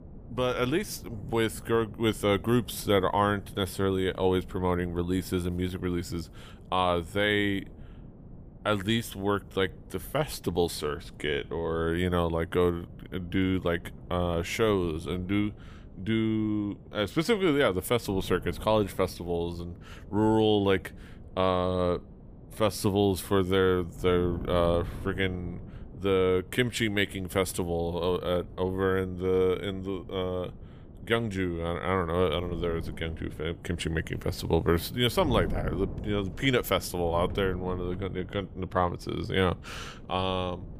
but at least with with uh, groups that aren't necessarily always promoting releases and music releases uh they at least work like the festival circuit or you know like go to, do like uh, shows and do do uh, specifically yeah the festival circuits college festivals and rural like uh festivals for their their uh freaking the kimchi making festival over in the in the, uh Gyeongju. I don't know. I don't know. If there is a Gyeongju kimchi making festival, but you know something like that. Or the, you know the peanut festival out there in one of the in the provinces. You know, um,